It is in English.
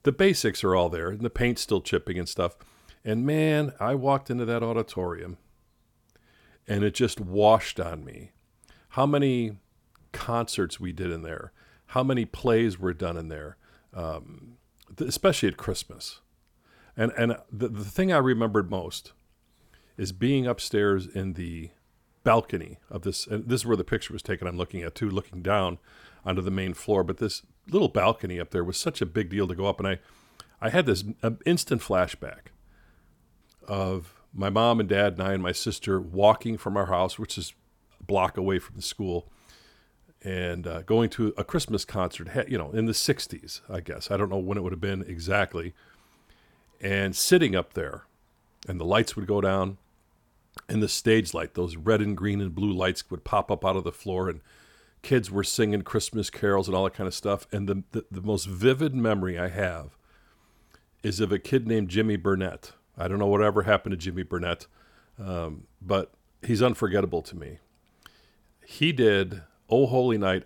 the basics are all there, and the paint's still chipping and stuff. And man, I walked into that auditorium, and it just washed on me how many concerts we did in there, how many plays were done in there, um, th- especially at Christmas. And, and the, the thing I remembered most. Is being upstairs in the balcony of this, and this is where the picture was taken. I'm looking at, too, looking down onto the main floor. But this little balcony up there was such a big deal to go up, and I, I had this instant flashback of my mom and dad and I and my sister walking from our house, which is a block away from the school, and uh, going to a Christmas concert. You know, in the '60s, I guess. I don't know when it would have been exactly, and sitting up there, and the lights would go down in the stage light those red and green and blue lights would pop up out of the floor and kids were singing christmas carols and all that kind of stuff and the, the, the most vivid memory i have is of a kid named jimmy burnett i don't know whatever happened to jimmy burnett um, but he's unforgettable to me he did oh holy night